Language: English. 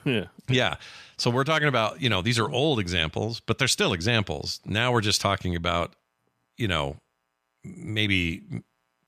Yeah. So we're talking about you know these are old examples, but they're still examples. Now we're just talking about you know maybe